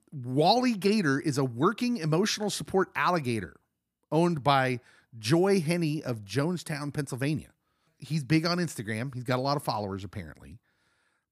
Wally Gator is a working emotional support alligator owned by Joy Henney of Jonestown, Pennsylvania. He's big on Instagram. He's got a lot of followers, apparently,